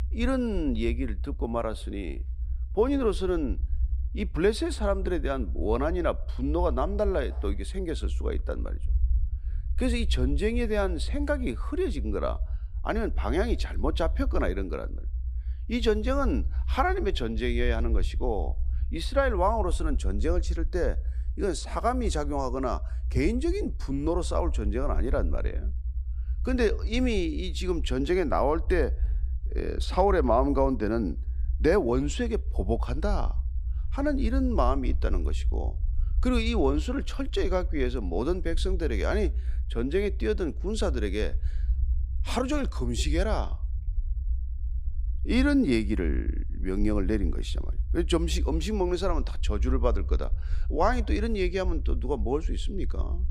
이런 얘기를 듣고 말았으니 본인으로서는 이 블레셋 사람들에 대한 원한이나 분노가 남달라 또 이게 생겼을 수가 있단 말이죠. 그래서 이 전쟁에 대한 생각이 흐려진 거라 아니면 방향이 잘못 잡혔거나 이런 거란 말이요이 전쟁은 하나님의 전쟁이어야 하는 것이고. 이스라엘 왕으로서는 전쟁을 치를 때 이건 사감이 작용하거나 개인적인 분노로 싸울 전쟁은 아니란 말이에요. 그런데 이미 이 지금 전쟁에 나올 때 사울의 마음 가운데는 내 원수에게 보복한다 하는 이런 마음이 있다는 것이고, 그리고 이 원수를 철저히 갖기 위해서 모든 백성들에게 아니 전쟁에 뛰어든 군사들에게 하루 종일 금식해라. 이런 얘기를 명령을 내린 것이잖아요 음식 먹는 사람은 다 저주를 받을 거다 왕이 또 이런 얘기하면 또 누가 먹을 수 있습니까